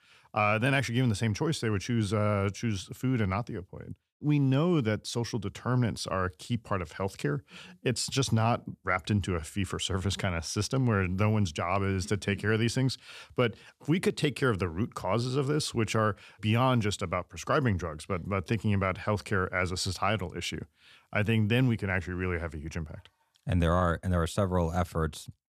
then actually given the same choice, they would choose, uh, choose food and not the opioid. We know that social determinants are a key part of healthcare. It's just not wrapped into a fee for service kind of system where no one's job is to take care of these things. But if we could take care of the root causes of this, which are beyond just about prescribing drugs, but, but thinking about healthcare as a societal issue, I think then we can actually really have a huge impact. And there, are, and there are several efforts